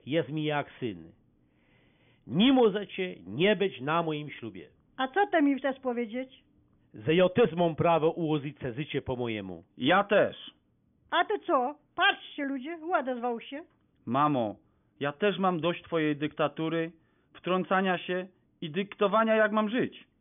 jest mi jak syn. Nie możecie nie być na moim ślubie. A co ty mi chcesz powiedzieć? Zejotyzmą prawo ułożyć życie po mojemu. Ja też. A ty co? Patrzcie, ludzie, ładę zwał się. Mamo, ja też mam dość twojej dyktatury, wtrącania się i dyktowania jak mam żyć.